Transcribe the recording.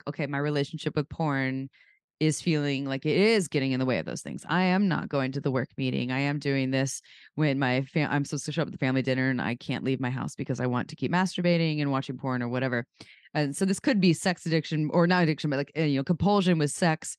okay, my relationship with porn is feeling like it is getting in the way of those things i am not going to the work meeting i am doing this when my fa- i'm supposed to show up at the family dinner and i can't leave my house because i want to keep masturbating and watching porn or whatever and so this could be sex addiction or not addiction but like you know compulsion with sex